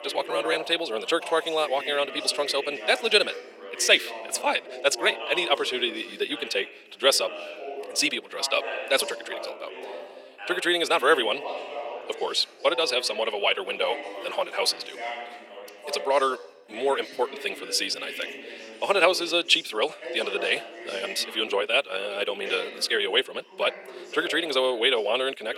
just walking around to random tables or in the church parking lot, walking around to people's trunks open, that's legitimate. It's safe. That's fine. That's great. Any opportunity that you, that you can take to dress up and see people dressed up, that's what trick or treating is all about. Trick or treating is not for everyone, of course, but it does have somewhat of a wider window than haunted houses do. It's a broader, more important thing for the season, I think. A haunted house is a cheap thrill at the end of the day, and if you enjoy that, I don't mean to scare you away from it, but trick-or-treating is a way to wander and